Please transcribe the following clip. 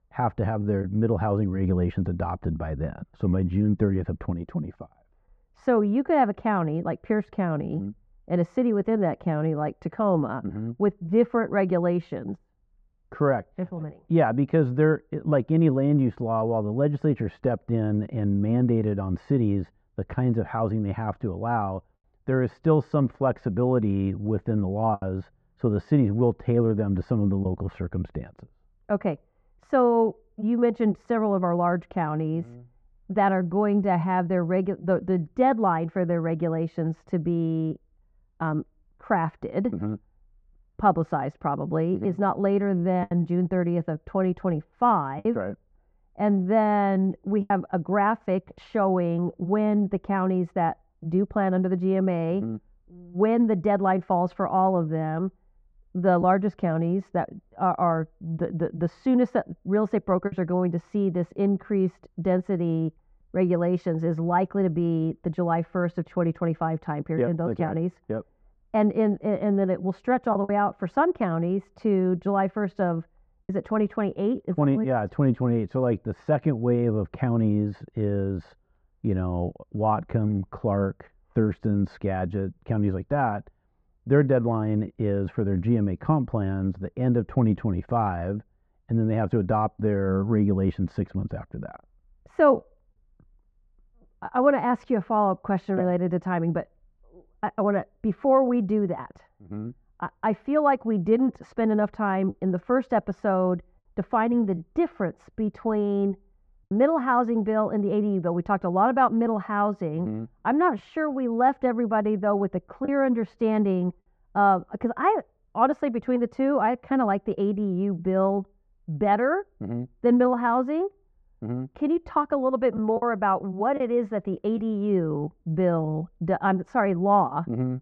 have to have their middle housing regulations adopted by then. so by june 30th of 2025. So you could have a county like Pierce County mm-hmm. and a city within that county like Tacoma mm-hmm. with different regulations, correct? Implementing, yeah, because they like any land use law. While the legislature stepped in and mandated on cities the kinds of housing they have to allow, there is still some flexibility within the laws. So the cities will tailor them to some of the local circumstances. Okay, so you mentioned several of our large counties. Mm-hmm. That are going to have their regu- the, the deadline for their regulations to be um, crafted, mm-hmm. publicized probably, mm-hmm. is not later than June 30th of 2025. That's right, And then we have a graphic showing when the counties that do plan under the GMA, mm-hmm. when the deadline falls for all of them, the largest counties that are, are the, the the soonest that real estate brokers are going to see this increased density regulations is likely to be the July 1st of 2025 time period yep, in those exactly. counties. Yep. And in, in and then it will stretch all the way out for some counties to July 1st of is it 2028? Is 20, like yeah, it? 2028. So like the second wave of counties is, you know, Whatcom, Clark, Thurston, Skagit, counties like that, their deadline is for their GMA comp plans the end of 2025, and then they have to adopt their regulations 6 months after that. So i want to ask you a follow-up question related to timing but i want to before we do that mm-hmm. i feel like we didn't spend enough time in the first episode defining the difference between the middle housing bill and the adu bill we talked a lot about middle housing mm-hmm. i'm not sure we left everybody though with a clear understanding because i honestly between the two i kind of like the adu bill better mm-hmm. than middle housing Mm-hmm. Can you talk a little bit more about what it is that the ADU bill, do, I'm sorry, law